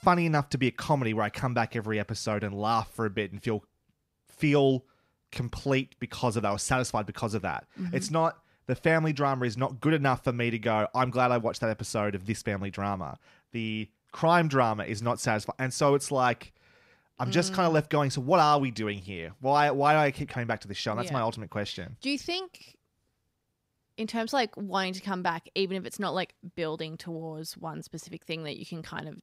funny enough to be a comedy where i come back every episode and laugh for a bit and feel feel complete because of that or satisfied because of that mm-hmm. it's not the family drama is not good enough for me to go i'm glad i watched that episode of this family drama the crime drama is not satisfied and so it's like I'm just kind of left going. So what are we doing here? Why why do I keep coming back to this show? And that's yeah. my ultimate question. Do you think in terms of like wanting to come back, even if it's not like building towards one specific thing that you can kind of